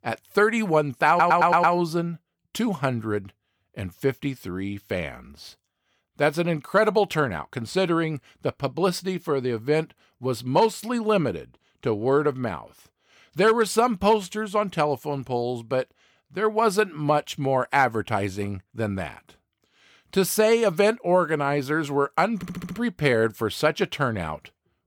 at 31,253 fans. That's an incredible turnout considering the publicity for the event was mostly limited to word of mouth. There were some posters on telephone poles, but there wasn't much more advertising than that. To say event organizers were unprepared for such a turnout